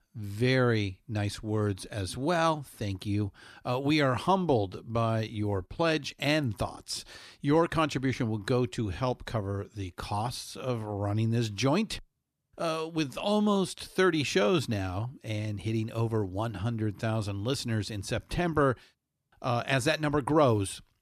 Very nice words as well. Thank you. Uh, we are humbled by your pledge and thoughts. Your contribution will go to help cover the costs of running this joint uh, with almost 30 shows now and hitting over 100,000 listeners in September. Uh, as that number grows, uh,